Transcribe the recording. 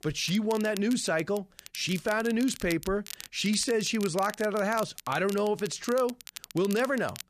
but she won that news cycle she found a newspaper she says she was locked out of the house i don't know if it's true we'll never know